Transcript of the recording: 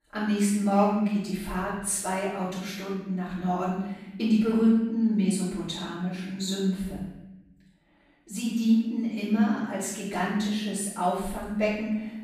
Am nächsten Morgen geht die Fahrt zwei Autostunden nach Norden in die berühmten mesopotamischen Sümpfe. Sie dienten immer als gigantisches Auffangbecken,